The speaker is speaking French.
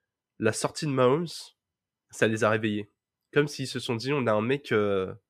la sortie de Mahomes, ça les a réveillés. Comme s'ils se sont dit, on a un mec, euh,